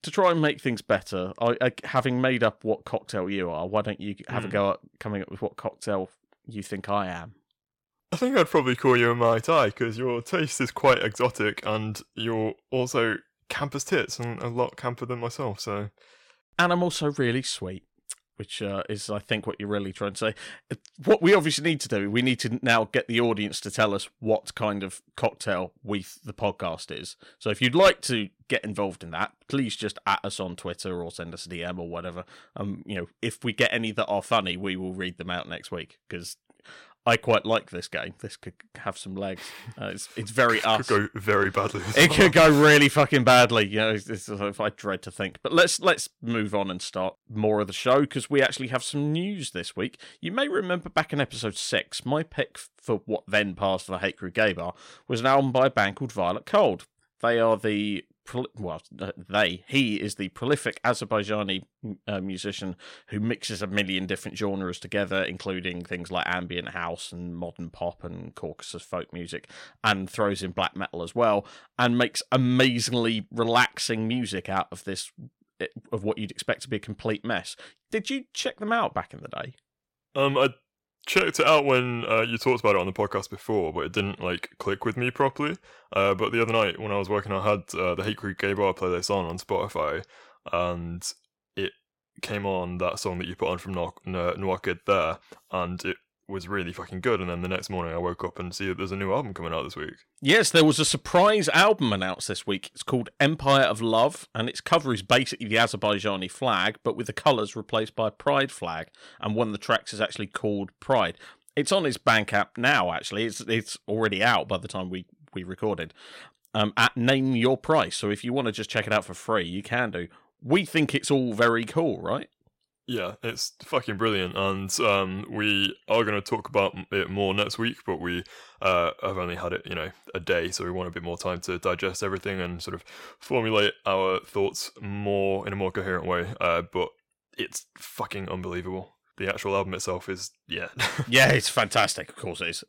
to try and make things better, I uh, having made up what cocktail you are, why don't you have mm. a go at coming up with what cocktail you think I am? I think I'd probably call you a Mai Tai because your taste is quite exotic, and you're also campus tits and a lot camper than myself, so. And I'm also really sweet which uh, is i think what you're really trying to say what we obviously need to do we need to now get the audience to tell us what kind of cocktail we the podcast is so if you'd like to get involved in that please just at us on twitter or send us a dm or whatever um you know if we get any that are funny we will read them out next week cause- I quite like this game. This could have some legs. Uh, it's, it's very could, us. It could go very badly. it well. could go really fucking badly. You know, it's, it's, I dread to think. But let's let's move on and start more of the show because we actually have some news this week. You may remember back in episode six, my pick for what then passed for the Hate Crew gay bar was an album by a band called Violet Cold. They are the... Well, they, he is the prolific Azerbaijani uh, musician who mixes a million different genres together, including things like ambient house and modern pop and Caucasus folk music, and throws in black metal as well, and makes amazingly relaxing music out of this, of what you'd expect to be a complete mess. Did you check them out back in the day? Um, I checked it out when uh, you talked about it on the podcast before but it didn't like click with me properly uh, but the other night when I was working I had uh, the hate Creek gay bar play this on on Spotify and it came on that song that you put on from knock there and it was really fucking good and then the next morning I woke up and see that there's a new album coming out this week. Yes, there was a surprise album announced this week. It's called Empire of Love and its cover is basically the Azerbaijani flag, but with the colours replaced by a Pride flag and one of the tracks is actually called Pride. It's on his bank app now actually it's it's already out by the time we, we recorded. Um at name your price. So if you want to just check it out for free, you can do. We think it's all very cool, right? Yeah, it's fucking brilliant. And um, we are going to talk about it more next week, but we uh, have only had it, you know, a day. So we want a bit more time to digest everything and sort of formulate our thoughts more in a more coherent way. Uh, but it's fucking unbelievable. The actual album itself is, yeah. yeah, it's fantastic. Of course, it is.